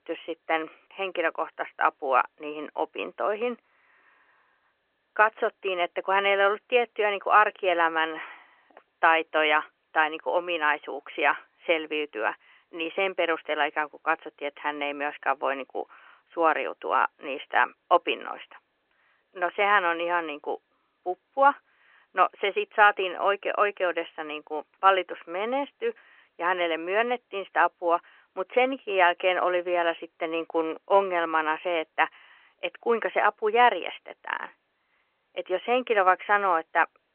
sitten henkilökohtaista apua niihin opintoihin. Katsottiin, että kun hänellä ei ollut tiettyjä niin kuin arkielämän taitoja tai niin kuin ominaisuuksia selviytyä, niin sen perusteella ikään kuin katsottiin, että hän ei myöskään voi niin kuin suoriutua niistä opinnoista. No sehän on ihan niin kuin puppua. No se sitten saatiin oike- oikeudessa, niin valitus menesty ja hänelle myönnettiin sitä apua, mutta sen jälkeen oli vielä sitten niin ongelmana se, että et kuinka se apu järjestetään. Et jos henkilö vaikka sanoo, että